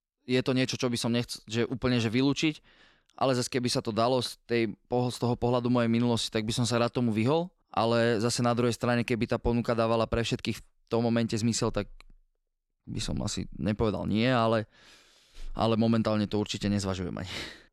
Je to niečo, čo by som nechcel že úplne že vylúčiť, ale zase keby sa to dalo z, tej, z toho pohľadu mojej minulosti, tak by som sa rád tomu vyhol. Ale zase na druhej strane, keby tá ponuka dávala pre všetkých v tom momente zmysel, tak by som asi nepovedal nie, ale, ale momentálne to určite nezvažujem ani.